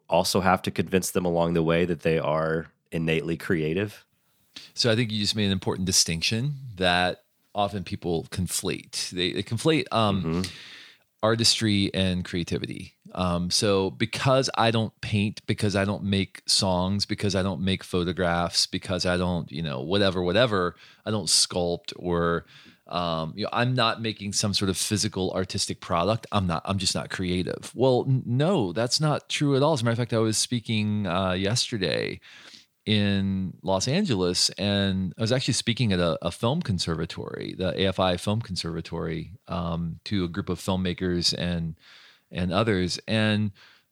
also have to convince them along the way that they are innately creative so i think you just made an important distinction that Often people conflate. They, they conflate um, mm-hmm. artistry and creativity. Um, so, because I don't paint, because I don't make songs, because I don't make photographs, because I don't, you know, whatever, whatever, I don't sculpt or, um, you know, I'm not making some sort of physical artistic product. I'm not, I'm just not creative. Well, n- no, that's not true at all. As a matter of fact, I was speaking uh, yesterday. In Los Angeles, and I was actually speaking at a, a film conservatory, the AFI Film Conservatory, um, to a group of filmmakers and and others. And